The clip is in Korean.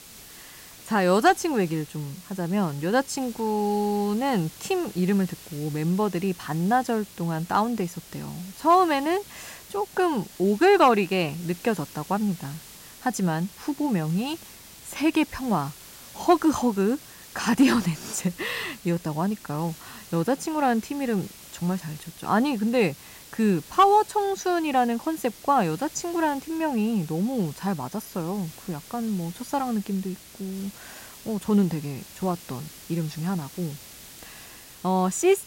자 여자친구 얘기를 좀 하자면 여자친구는 팀 이름을 듣고 멤버들이 반나절 동안 다운돼 있었대요. 처음에는 조금 오글거리게 느껴졌다고 합니다. 하지만 후보 명이 세계 평화, 허그 허그. 가디언 엔젤이었다고 하니까요. 여자친구라는 팀 이름 정말 잘 쳤죠. 아니, 근데 그 파워 청순이라는 컨셉과 여자친구라는 팀명이 너무 잘 맞았어요. 그 약간 뭐 첫사랑 느낌도 있고, 어, 저는 되게 좋았던 이름 중에 하나고. 어,